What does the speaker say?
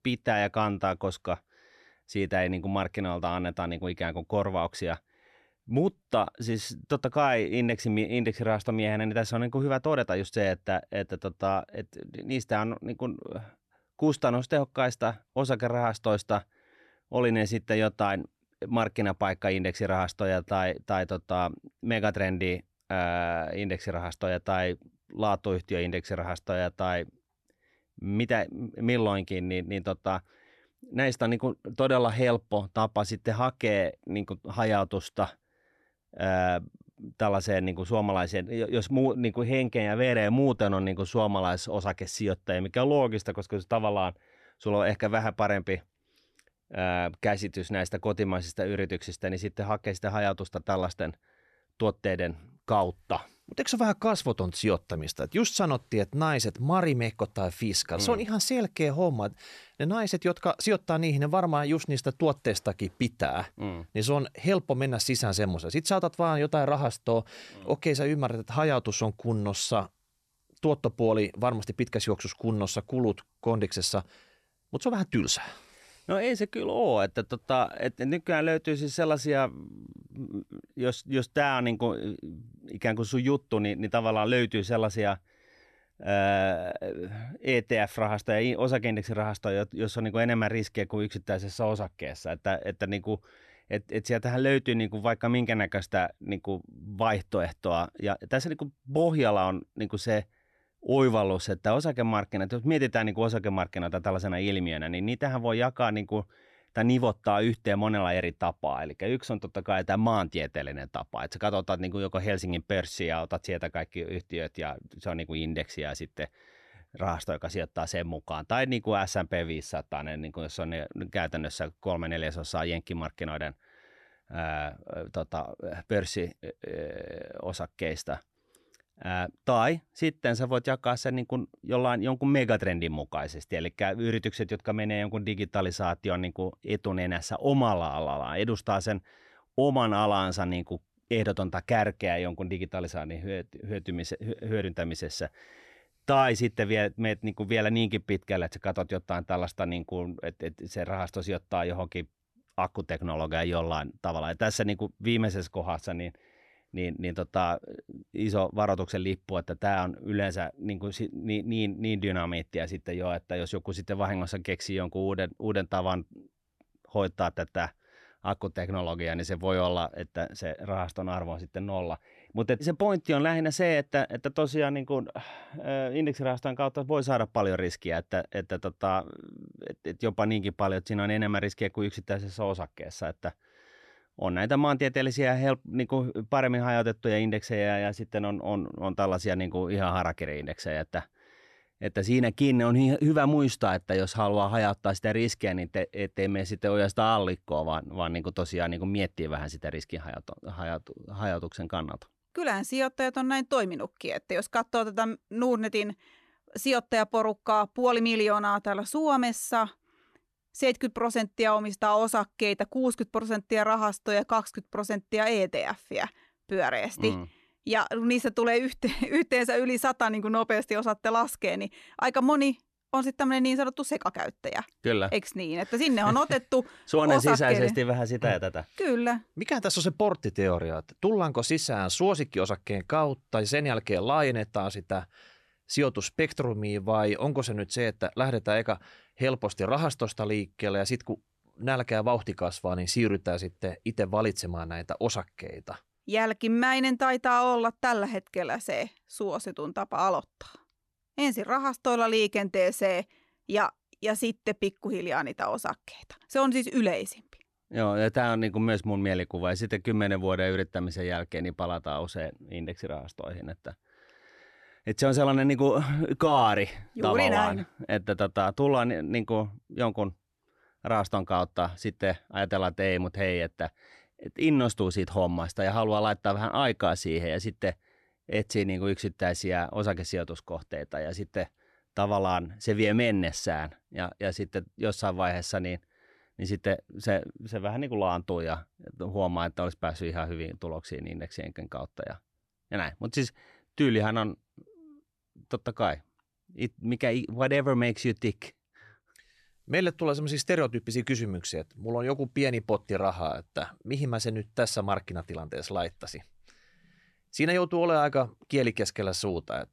pitää ja kantaa, koska siitä ei niin kuin, markkinoilta anneta niin kuin, ikään kuin korvauksia. Mutta siis totta kai indeksirahastomiehenä, niin tässä on niin kuin hyvä todeta just se, että, että, tota, että niistä on niin kuin kustannustehokkaista osakerahastoista, oli ne sitten jotain markkinapaikkaindeksirahastoja tai, tai tota megatrendi indeksirahastoja tai laatuyhtiöindeksirahastoja tai mitä milloinkin, niin, niin tota, näistä on niin kuin todella helppo tapa sitten hakea niin kuin hajautusta tällaiseen niin suomalaiseen, jos henkeen ja vereen muuten on niin kuin suomalaisosakesijoittaja, mikä on loogista, koska se, tavallaan sulla on ehkä vähän parempi äh, käsitys näistä kotimaisista yrityksistä, niin sitten hakee sitä hajautusta tällaisten tuotteiden kautta. Mutta eikö se ole vähän kasvoton sijoittamista? Et just sanottiin, että naiset, marimekko tai fiskal, se on mm. ihan selkeä homma. Et ne naiset, jotka sijoittaa niihin, ne varmaan just niistä tuotteistakin pitää. Mm. Niin se on helppo mennä sisään semmoisen. Sitten saatat vaan jotain rahastoa. Mm. Okei, sä ymmärrät, että hajautus on kunnossa, tuottopuoli varmasti juoksussa kunnossa, kulut kondiksessa. Mutta se on vähän tylsää. No ei se kyllä ole. Että tota, että nykyään löytyisi sellaisia, jos, jos tämä on. Niinku, ikään kuin sun juttu, niin, niin tavallaan löytyy sellaisia ä, ETF-rahastoja ja osakeindeksirahastoja, joissa on niin enemmän riskejä kuin yksittäisessä osakkeessa, että, että niin kuin, et, et tähän löytyy niin kuin, vaikka minkä näköistä niin kuin, vaihtoehtoa. Ja tässä niin pohjalla on niin se oivallus, että osakemarkkinat, jos mietitään niin osakemarkkinoita tällaisena ilmiönä, niin niitähän voi jakaa niin kuin, tämä nivottaa yhteen monella eri tapaa. Eli yksi on totta kai tämä maantieteellinen tapa, että katsotaan niin kuin joko Helsingin pörssiä ja otat sieltä kaikki yhtiöt ja se on niin indeksi ja sitten rahasto, joka sijoittaa sen mukaan. Tai niin kuin S&P 500, tai niin niin on käytännössä kolme neljäsosaa jenkkimarkkinoiden ää, Tota, pörssiosakkeista, tai sitten sä voit jakaa sen niin kuin jollain jonkun megatrendin mukaisesti, eli yritykset, jotka menee jonkun digitalisaation niin etunenässä omalla alallaan, edustaa sen oman alansa niin kuin ehdotonta kärkeä jonkun digitalisaation hyöty- hyötymise- hyödyntämisessä. Tai sitten meet niin kuin vielä niinkin pitkälle, että sä katsot jotain tällaista, niin kuin, että, että se rahasto sijoittaa johonkin akkuteknologiaan jollain tavalla. Ja tässä niin kuin viimeisessä kohdassa, niin niin, niin tota, iso varoituksen lippu, että tämä on yleensä niin, kuin, niin, niin, niin jo, että jos joku sitten vahingossa keksii jonkun uuden, uuden tavan hoitaa tätä akkuteknologiaa, niin se voi olla, että se rahaston arvo on sitten nolla. Mutta se pointti on lähinnä se, että, että tosiaan niin kuin kautta voi saada paljon riskiä, että, että, tota, että jopa niinkin paljon, että siinä on enemmän riskiä kuin yksittäisessä osakkeessa, että, on näitä maantieteellisiä, help, niin paremmin hajautettuja indeksejä ja sitten on, on, on tällaisia niin ihan harakiri-indeksejä, että, että siinäkin on hyvä muistaa, että jos haluaa hajauttaa sitä riskiä, niin te, ettei mene sitten ojasta allikkoa, vaan, vaan niin tosiaan niin miettii vähän sitä riskin hajautu, hajautu, hajautuksen kannalta. Kyllähän sijoittajat on näin toiminutkin, että jos katsoo tätä Nordnetin sijoittajaporukkaa, puoli miljoonaa täällä Suomessa, 70 prosenttia omistaa osakkeita, 60 prosenttia rahastoja, 20 prosenttia ETF-jä pyöreästi. Mm. Ja niissä tulee yhte- yhteensä yli sata, niin kuin nopeasti osaatte laskea, niin aika moni on sitten tämmöinen niin sanottu sekakäyttäjä. Kyllä. Eikö niin? että Sinne on otettu Suomen sisäisesti vähän sitä ja mm. tätä. Kyllä. Mikä tässä on se porttiteoria, että tullaanko sisään suosikkiosakkeen kautta ja sen jälkeen lainetaan sitä? sijoitusspektrumiin vai onko se nyt se, että lähdetään eka helposti rahastosta liikkeelle ja sitten kun nälkää vauhti kasvaa, niin siirrytään sitten itse valitsemaan näitä osakkeita? Jälkimmäinen taitaa olla tällä hetkellä se suositun tapa aloittaa. Ensin rahastoilla liikenteeseen ja, ja sitten pikkuhiljaa niitä osakkeita. Se on siis yleisimpi. Joo, ja tämä on niin myös mun mielikuva. Ja sitten kymmenen vuoden yrittämisen jälkeen niin palataan usein indeksirahastoihin. Että että se on sellainen niin kuin kaari Juuri tavallaan, näin. että tota, tullaan niin kuin jonkun raaston kautta, sitten ajatellaan, että ei, mutta hei, että, että innostuu siitä hommasta ja haluaa laittaa vähän aikaa siihen ja sitten etsii niin kuin yksittäisiä osakesijoituskohteita ja sitten tavallaan se vie mennessään ja, ja sitten jossain vaiheessa, niin, niin sitten se, se vähän niin kuin laantuu ja että huomaa, että olisi päässyt ihan hyvin tuloksiin indeksienkin kautta ja, ja näin. Mutta siis tyylihän on totta kai. It, mikä, whatever makes you tick. Meille tulee sellaisia stereotyyppisiä kysymyksiä, että mulla on joku pieni potti rahaa, että mihin mä sen nyt tässä markkinatilanteessa laittasi. Siinä joutuu olemaan aika kielikeskellä suuta,